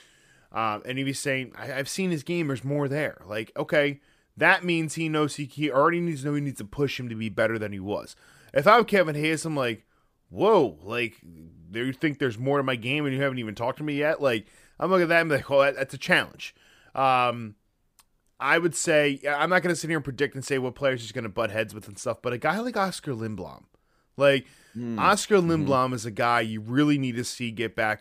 Um, and he be saying, I, "I've seen his game. There's more there." Like, okay, that means he knows he, he already needs to know. He needs to push him to be better than he was. If I'm Kevin Hayes, I'm like, "Whoa, like do you think there's more to my game, and you haven't even talked to me yet?" Like, I'm looking at that and be like, "Oh, that, that's a challenge." Um I would say I'm not going to sit here and predict and say what players he's going to butt heads with and stuff. But a guy like Oscar Lindblom, like mm-hmm. Oscar Lindblom, mm-hmm. is a guy you really need to see get back